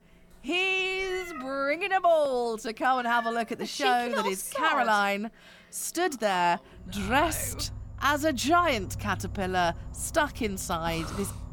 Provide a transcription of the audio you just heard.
he's bringing them all to come and have a look at the show that is God. caroline stood there oh, no. dressed as a giant caterpillar stuck inside this